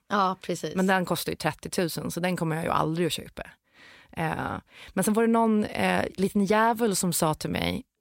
Ja, precis. Men den kostar ju 30 000, så den kommer jag ju aldrig att köpa. Ehm, men sen var det någon eh, liten djävul som sa till mig,